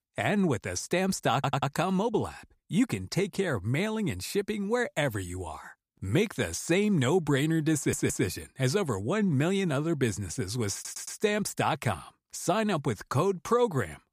And with the stamps.com mobile app, you can take care of mailing and shipping wherever you are. Make the same no-brainer decision as over 1 million other businesses with stamps.com. Sign up with code PROGRAM